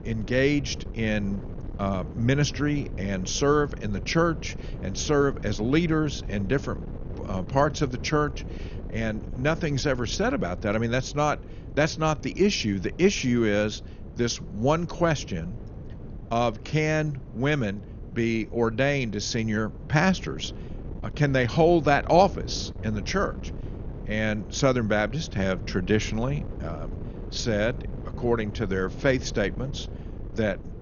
engaged in uh, ministry and serve in the church and serve as leaders in different uh, parts of the church. And nothing's ever said about that. I mean, that's not that's not the issue. The issue is this one question of can women. Be ordained as senior pastors? Uh, can they hold that office in the church? And Southern Baptists have traditionally uh, said, according to their faith statements, that